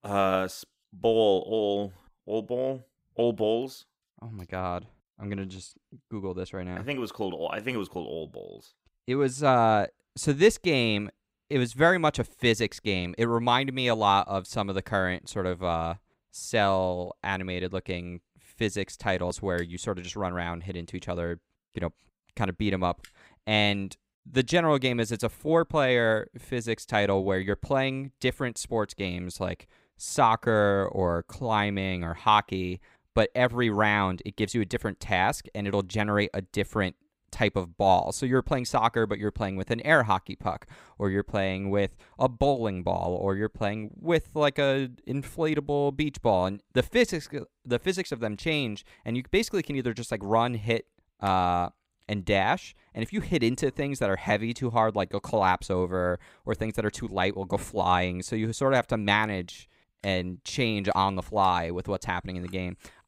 uh, ball. All all ball. All balls. Oh my god! I'm gonna just Google this right now. I think it was called. All, I think it was called All Balls. It was. Uh, so this game. It was very much a physics game. It reminded me a lot of some of the current sort of uh cell animated looking physics titles where you sort of just run around, hit into each other, you know, kind of beat them up, and. The general game is it's a four player physics title where you're playing different sports games like soccer or climbing or hockey, but every round it gives you a different task and it'll generate a different type of ball. So you're playing soccer, but you're playing with an air hockey puck, or you're playing with a bowling ball, or you're playing with like a inflatable beach ball. And the physics the physics of them change and you basically can either just like run, hit, uh and dash and if you hit into things that are heavy too hard like a collapse over or things that are too light will go flying so you sort of have to manage and change on the fly with what's happening in the game